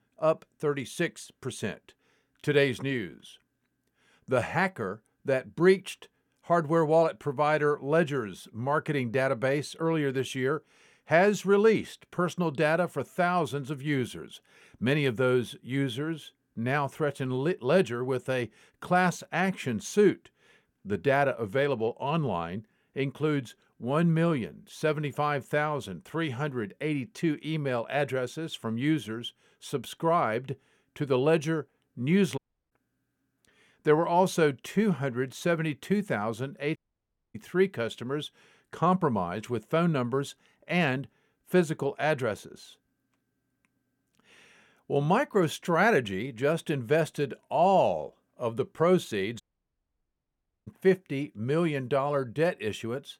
up 36%. Today's news The hacker that breached hardware wallet provider Ledger's marketing database earlier this year has released personal data for thousands of users. Many of those users now threaten Ledger with a class action suit. The data available online. Includes 1,075,382 email addresses from users subscribed to the Ledger newsletter. There were also 272,853 customers compromised with phone numbers and physical addresses. Well, MicroStrategy just invested all of the proceeds $650 million debt issuance,